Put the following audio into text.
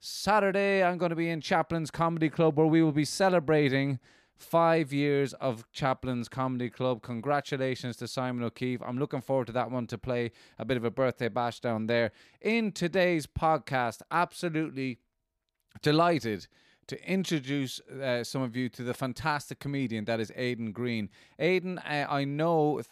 Saturday, I'm going to be in Ch- Chaplain's Comedy Club, where we will be celebrating five years of Chaplin's Comedy Club. Congratulations to Simon O'Keefe. I'm looking forward to that one to play a bit of a birthday bash down there in today's podcast. Absolutely delighted. To introduce uh, some of you to the fantastic comedian that is Aiden Green. Aiden, I know